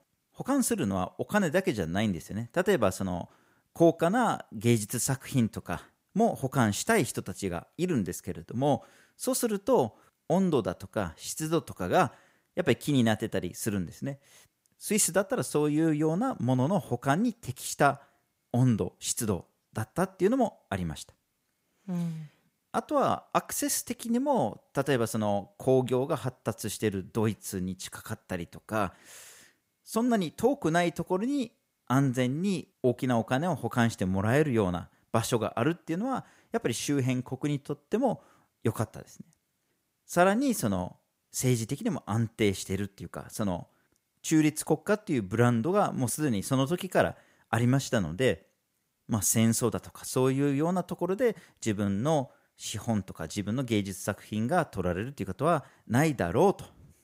保管するのはお金だけじゃないんですよね例えばその高価な芸術作品とかも保管したい人たちがいるんですけれどもそうすると温度だとか湿度とかがやっぱり気になってたりするんですねスイスだったらそういうようなものの保管に適した温度湿度だったったていうのもありました、うん、あとはアクセス的にも例えばその工業が発達しているドイツに近かったりとかそんなに遠くないところに安全に大きなお金を保管してもらえるような場所があるっていうのはやっぱり周辺国にとっても良かったですね。さらにその政治的にも安定しているっていうかその中立国家っていうブランドがもうすでにその時からありましたので。まあ、戦争だとかそういうようなところで自分の資本とか自分の芸術作品が取られるっていうことはないだろうと